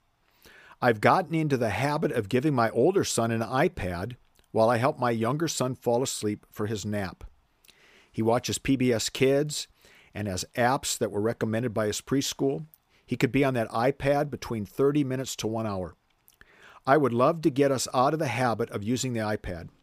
I've gotten into the habit of giving my older son an iPad while I help my younger son fall asleep for his nap. He watches PBS Kids and has apps that were recommended by his preschool. He could be on that iPad between 30 minutes to one hour. I would love to get us out of the habit of using the iPad.